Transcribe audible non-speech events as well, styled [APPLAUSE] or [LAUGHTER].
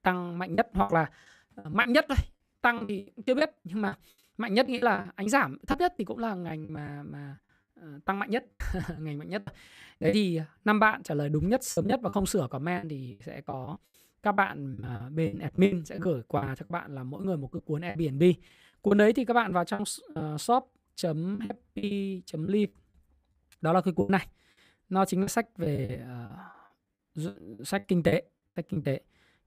tăng mạnh nhất hoặc là uh, mạnh nhất thôi tăng thì chưa biết nhưng mà mạnh nhất nghĩa là ánh giảm thấp nhất thì cũng là ngành mà, mà tăng mạnh nhất, [LAUGHS] ngành mạnh nhất rồi. đấy thì năm bạn trả lời đúng nhất sớm nhất và không sửa comment thì sẽ có các bạn bên admin sẽ gửi quà cho các bạn là mỗi người một cái cuốn Airbnb. cuốn đấy thì các bạn vào trong shop .happy live đó là cái cuốn này. nó chính là sách về uh, sách kinh tế, sách kinh tế